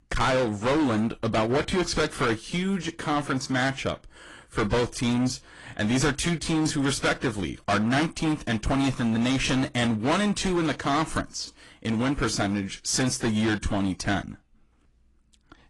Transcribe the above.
Kyle Rowland about what to expect for a huge conference matchup. For both teams, and these are two teams who, respectively, are 19th and 20th in the nation and one and two in the conference in win percentage since the year 2010.